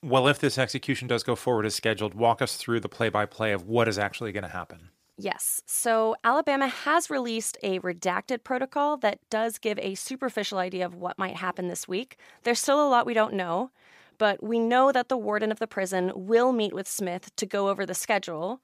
Well, if this execution does go forward as scheduled, walk us through the play by play of what is actually going to happen. Yes. So, Alabama has released a redacted protocol that does give a superficial idea of what might happen this week. There's still a lot we don't know, but we know that the warden of the prison will meet with Smith to go over the schedule.